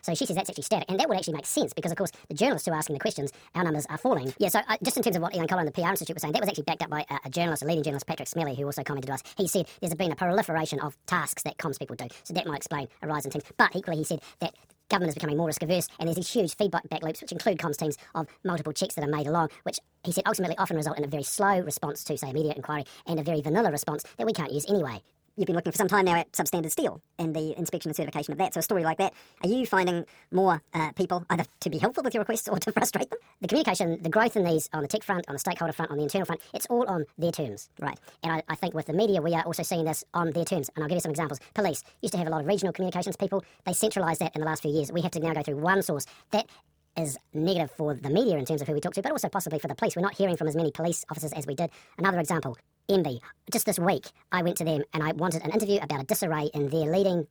So she says that's actually static. And that would actually make sense because, of course, the journalists who are asking the questions, our numbers are falling. Yeah, so I, just in terms of what Elaine Collar and the PR Institute were saying, that was actually backed up by a, a journalist, a leading journalist, Patrick Smelly, who also commented to us. He said there's been a proliferation of tasks that comms people do. So that might explain a rise in teams. But equally, he said that Government is becoming more risk averse, and there's these huge feedback loops, which include comms teams, of multiple checks that are made along, which he said ultimately often result in a very slow response to, say, a media inquiry and a very vanilla response that we can't use anyway. You've been looking for some time now at substandard steel and the inspection and certification of that. So, a story like that, are you finding more uh, people either to be helpful with your requests or to frustrate them? The communication, the growth in these on the tech front, on the stakeholder front, on the internal front, it's all on their terms. Right. And I, I think with the media, we are also seeing this on their terms. And I'll give you some examples. Police used to have a lot of regional communications people. They centralised that in the last few years. We have to now go through one source. That is negative for the media in terms of who we talk to, but also possibly for the police. We're not hearing from as many police officers as we did. Another example, MB. Just this week, I went to them and I wanted an interview about a disarray in their leading